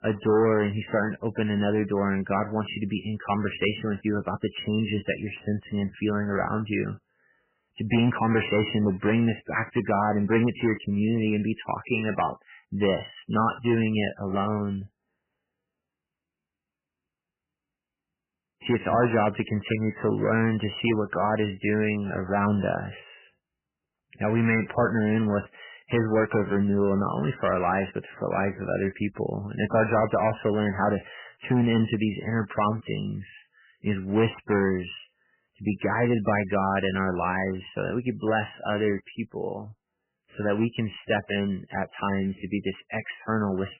a door and he's starting to open another door. And God wants you to be in conversation with you about the changes that you're sensing and feeling around you. To be in conversation, to bring this back to God and bring it to your community and be talking about this, not doing it alone. See, it's our job to continue to learn to see what God is doing around us. That we may partner in with his work of renewal, not only for our lives, but for the lives of other people. And it's our job to also learn how to tune into these inner promptings, these whispers, to be guided by God in our lives so that we can bless other people, so that we can step in at times to be this external